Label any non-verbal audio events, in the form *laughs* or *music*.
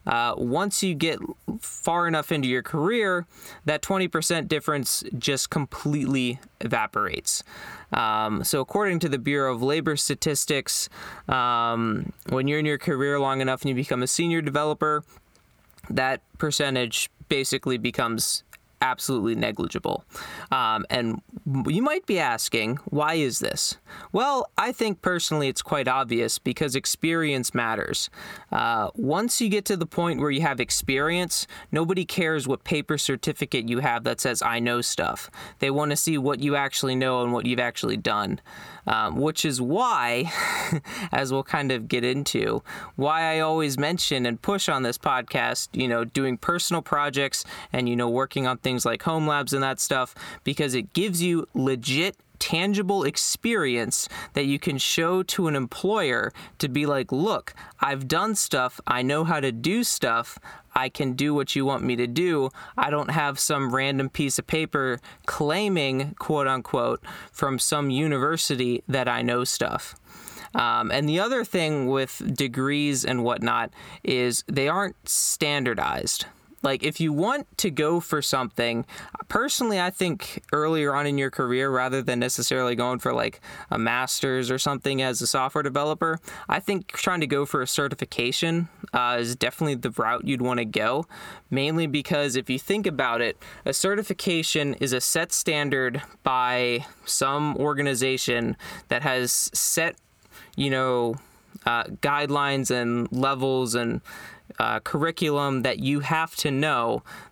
once you get far enough into your career. That 20% difference just completely evaporates. Um, so, according to the Bureau of Labor Statistics, um, when you're in your career long enough and you become a senior developer, that percentage basically becomes absolutely negligible. Um, and you might be asking, why is this? Well, I think personally it's quite obvious because experience matters. Uh, once you get to the point where you have experience, nobody cares what paper certificate you have that says, I know stuff. They want to see what you actually know and what you've actually done, um, which is why, *laughs* as we'll kind of get into, why I always mention and push on this podcast, you know, doing personal projects and, you know, working on things like home labs and that stuff, because it gives you legit, tangible experience that you can show to an employer to be like, look, I've done stuff, I know how to do stuff, I can do what you want me to do. I don't have some random piece of paper claiming, quote unquote, from some university that I know stuff. Um, and the other thing with degrees and whatnot is they aren't standardized. Like if you want to go for something, personally i think earlier on in your career rather than necessarily going for like a masters or something as a software developer i think trying to go for a certification uh, is definitely the route you'd want to go mainly because if you think about it a certification is a set standard by some organization that has set you know uh, guidelines and levels and uh, curriculum that you have to know